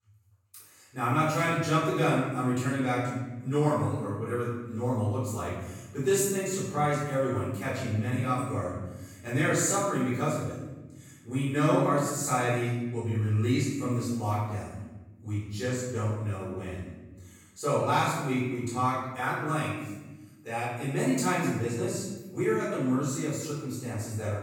Now, I'm not trying to jump the gun on returning back to normal or whatever normal looks like, but this thing surprised everyone catching many off guard and they are suffering because of it. We know our society will be released from this lockdown. We just don't know when. So, last week we talked at length that in many times in business, we are at the mercy of circumstances that are